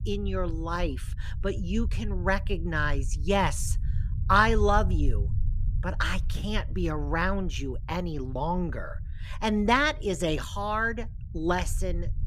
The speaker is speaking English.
in your life, but you can recognize, yes. I love you, but I can't be around you any longer. And that is a hard lesson